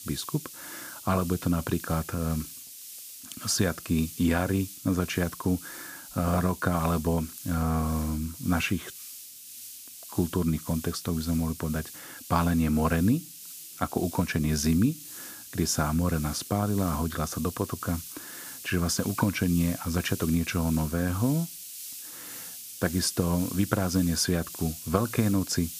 biskup, alebo je to napríklad e, Sviatky Jary na začiatku e, roka, alebo e, našich kultúrnych kontextoch by sme mohli povedať pálenie moreny, ako ukončenie zimy, kde sa morena spálila a hodila sa do potoka. Čiže vlastne ukončenie a začiatok niečoho nového. Takisto vyprázenie sviatku Veľkej noci.